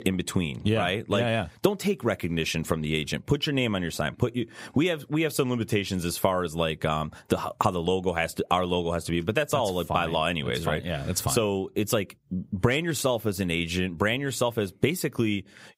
in between. Yeah. Right. Like yeah, yeah. don't take recognition from the agent. Put your name on your sign. Put you we have we have some limitations as far as like um the how the logo has to our logo has to be, but that's, that's all fine. like by law, anyways, that's right? Fine. Yeah, that's fine. So it's like brand yourself as an agent, brand yourself as basically